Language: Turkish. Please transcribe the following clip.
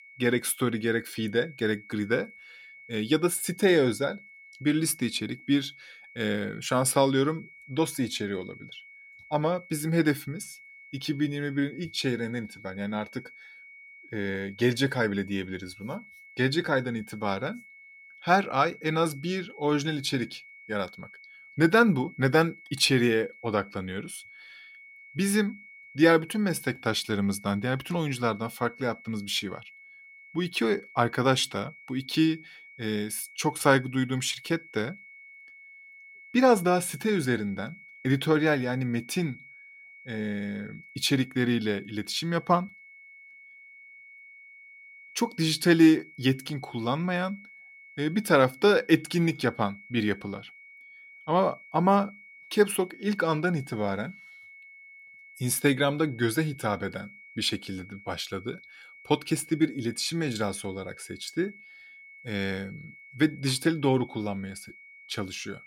Gerek story, gerek feed'e, gerek grid'e ya da siteye özel bir liste içerik, bir şans hallıyorum dosya içeriği olabilir. Ama bizim hedefimiz 2021'in ilk çeyreğinden itibaren yani artık e, gelecek ay bile diyebiliriz buna. Gelecek aydan itibaren her ay en az bir orijinal içerik yaratmak. Neden bu? Neden içeriğe odaklanıyoruz? Bizim diğer bütün meslektaşlarımızdan, diğer bütün oyunculardan farklı yaptığımız bir şey var. Bu iki arkadaş da, bu iki e, çok saygı duyduğum şirket de biraz daha site üzerinden, Editoryal yani metin e, içerikleriyle iletişim yapan, çok dijitali yetkin kullanmayan, e, bir tarafta etkinlik yapan bir yapılar. Ama ama Lock ilk andan itibaren Instagram'da göze hitap eden bir şekilde başladı. Podcast'i bir iletişim mecrası olarak seçti e, ve dijitali doğru kullanmaya çalışıyor